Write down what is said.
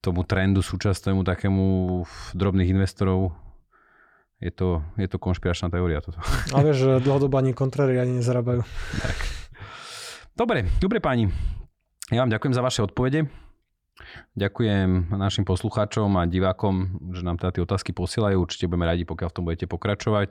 tomu trendu súčasnému takému drobných investorov je to, je to konšpiračná teória. Toto. A vieš, že dlhodobo ani kontrary ani nezarábajú. Tak. Dobre, dobre páni. Ja vám ďakujem za vaše odpovede. Ďakujem našim poslucháčom a divákom, že nám teda tie otázky posielajú. Určite budeme radi, pokiaľ v tom budete pokračovať.